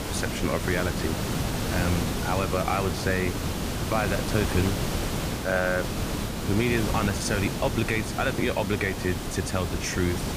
perception of reality. Um, however, I would say by that token, uh, comedians aren't necessarily obligated. I don't think you're obligated to tell the truth,